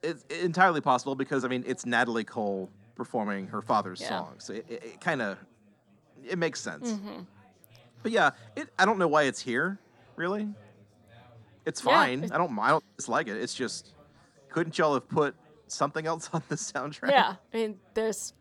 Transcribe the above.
it's entirely possible because I mean it's Natalie Cole performing her father's yeah. song. So it, it, it kinda it makes sense. Mm-hmm. But yeah, it I don't know why it's here, really. It's fine. Yeah. I don't mind dislike it. It's just couldn't y'all have put something else on the soundtrack yeah i mean this